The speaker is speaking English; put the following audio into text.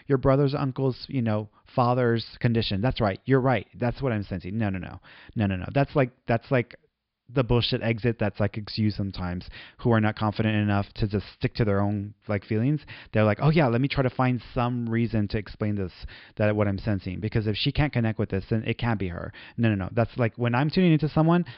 your brother's uncle's, you know, father's condition. That's right. You're right. That's what I'm sensing. No, no, no. No, no, no. That's like that's like the bullshit exit that's like excuse sometimes who are not confident enough to just stick to their own like feelings. They're like, oh yeah, let me try to find some reason to explain this, that what I'm sensing. Because if she can't connect with this, then it can't be her. No, no, no. That's like when I'm tuning into someone,